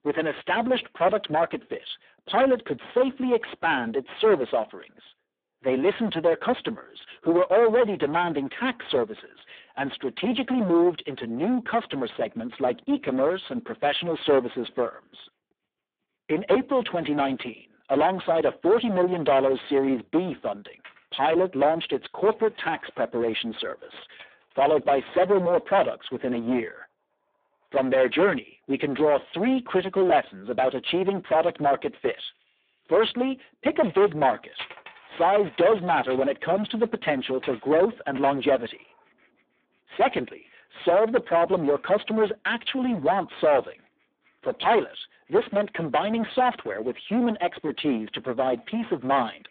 With an established product market fit, Pilot could safely expand its service offerings. They listened to their customers who were already demanding tax services and strategically moved into new customer segments like e commerce and professional services firms. In April 2019, alongside a $40 million Series B funding, Pilot launched its corporate tax preparation service, followed by several more products within a year. From their journey, we can draw three critical lessons about achieving product market fit. Firstly, pick a big market. Size does matter when it comes to the potential for growth and longevity. Secondly, solve the problem your customers actually want solving. For Pilot, this meant combining software with human expertise to provide peace of mind